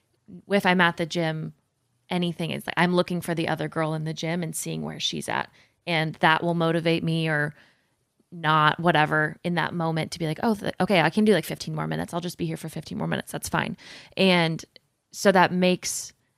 if I'm at the gym, anything is like, I'm looking for the other girl in the gym and seeing where she's at. And that will motivate me or not, whatever, in that moment to be like, oh, th- okay, I can do like 15 more minutes. I'll just be here for 15 more minutes. That's fine. And so that makes,